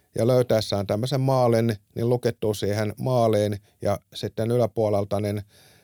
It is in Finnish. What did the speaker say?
ja löytäessään tämmöisen maalin, niin lukettuu siihen maaliin, ja sitten yläpuolelta, niin